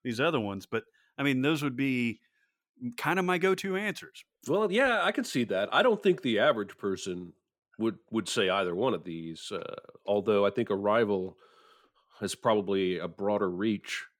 these other ones. But I mean, those would be kind of my go to answers. Well, yeah, I can see that. I don't think the average person would would say either one of these. Uh, although I think Arrival has probably a broader reach